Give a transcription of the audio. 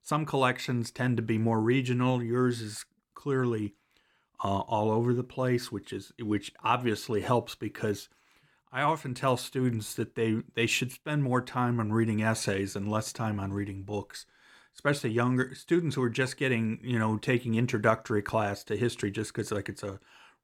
some collections tend to be more regional. Yours is clearly uh, all over the place, which is which obviously helps because, I often tell students that they they should spend more time on reading essays and less time on reading books, especially younger students who are just getting, you know, taking introductory class to history just because, like, it's a